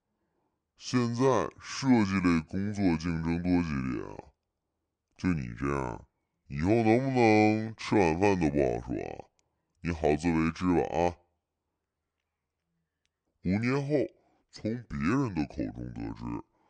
！现在设计类工作竞争多激烈啊！就你这样，以后能不能吃晚饭都不好说啊！你好自为之吧啊！五年后，从别人的口中得知